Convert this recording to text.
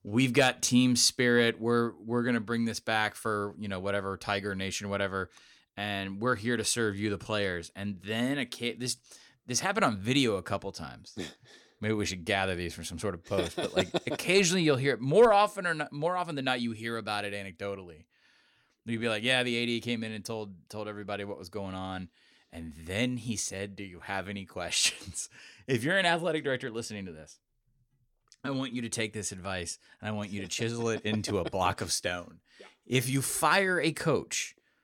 we've got team spirit. We're we're gonna bring this back for you know whatever Tiger Nation whatever, and we're here to serve you the players. And then a okay, this this happened on video a couple times. Maybe we should gather these for some sort of post. But like occasionally you'll hear it more often or not, more often than not you hear about it anecdotally. You'd be like, yeah, the AD came in and told told everybody what was going on, and then he said, "Do you have any questions?" if you're an athletic director listening to this i want you to take this advice and i want you to chisel it into a block of stone if you fire a coach